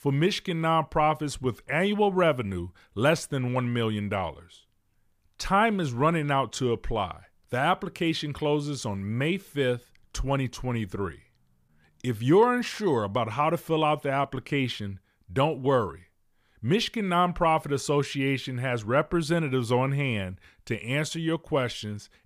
michigan nonprofits with annual revenue less than $1 million. time is running out to apply. the application closes on may 5th, 2023. if you're unsure about how to fill out the application, don't worry. michigan nonprofit association has representatives on hand to answer your questions